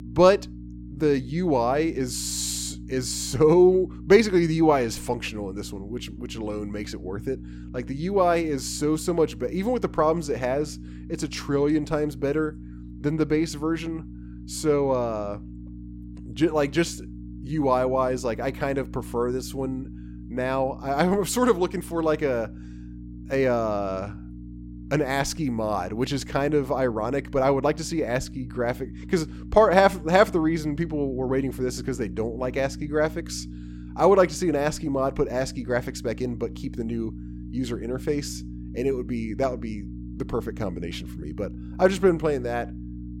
but the ui is is so basically the ui is functional in this one which which alone makes it worth it like the ui is so so much but be- even with the problems it has it's a trillion times better than the base version so uh j- like just ui wise like i kind of prefer this one now I, i'm sort of looking for like a a uh an ascii mod which is kind of ironic but i would like to see ascii graphic because part half half the reason people were waiting for this is because they don't like ascii graphics i would like to see an ascii mod put ascii graphics back in but keep the new user interface and it would be that would be the perfect combination for me but i've just been playing that